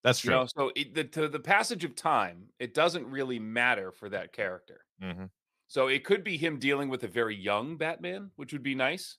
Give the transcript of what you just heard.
that's true you know, so it, the to the passage of time it doesn't really matter for that character mm-hmm. so it could be him dealing with a very young Batman which would be nice